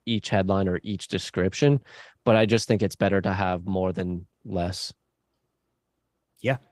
each headline or each description but i just think it's better to have more than less yeah